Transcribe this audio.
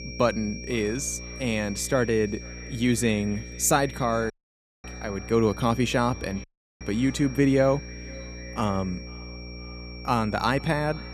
button is and started using sidecar like, I would go to a coffee shop and up a YouTube video um, on the iPad